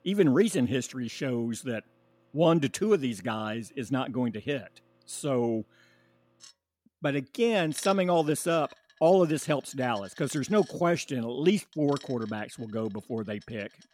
even recent history shows that one to two of these guys is not going to hit. So, but again, summing all this up, all of this helps Dallas because there's no question at least four quarterbacks will go before they pick